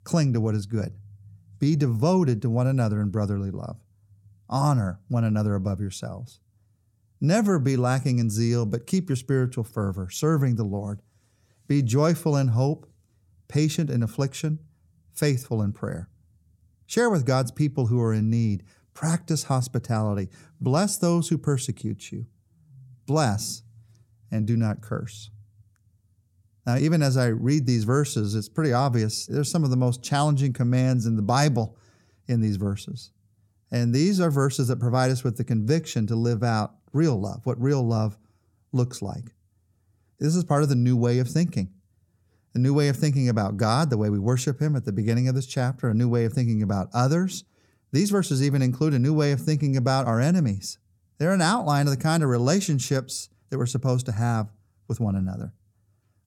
cling to what is good. Be devoted to one another in brotherly love. Honor one another above yourselves. Never be lacking in zeal, but keep your spiritual fervor, serving the Lord. Be joyful in hope, patient in affliction, faithful in prayer. Share with God's people who are in need. Practice hospitality. Bless those who persecute you. Bless and do not curse. Now, even as I read these verses, it's pretty obvious there's some of the most challenging commands in the Bible in these verses. And these are verses that provide us with the conviction to live out real love, what real love looks like. This is part of the new way of thinking a new way of thinking about God, the way we worship Him at the beginning of this chapter, a new way of thinking about others. These verses even include a new way of thinking about our enemies. They're an outline of the kind of relationships that we're supposed to have with one another.